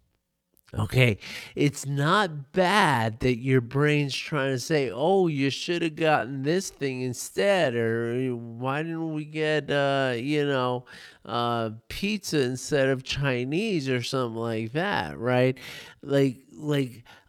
okay it's not bad that your brain's trying to say oh you should have gotten this thing instead or why didn't we get uh, you know uh, pizza instead of chinese or something like that right like, like